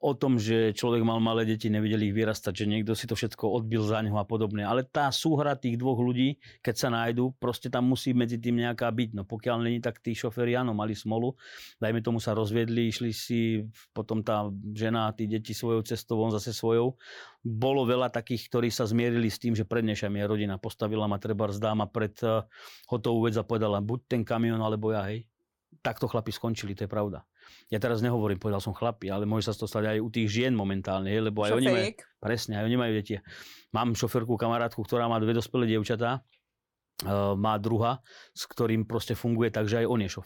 O tom, že človek mal malé deti, nevideli ich vyrastať, že niekto si to všetko odbil za neho a podobne. Ale tá súhra tých dvoch ľudí, keď sa nájdu, proste tam musí medzi tým nejaká byť. No pokiaľ není, tak tí šoferi áno, mali smolu, dajme tomu sa rozviedli, išli si potom tá žena a tí deti svojou cestou, on zase svojou. Bolo veľa takých, ktorí sa zmierili s tým, že pred je rodina postavila ma treba a pred hotovú vec a povedala, buď ten kamión, alebo ja, hej. Takto chlapi skončili, to je pravda. Ja teraz nehovorím, povedal som chlapi, ale môže sa to stať aj u tých žien momentálne, hej, lebo aj oni majú, presne, aj oni majú deti. Mám šoferku, kamarátku, ktorá má dve dospelé dievčatá, e, má druha, s ktorým proste funguje tak, že aj on je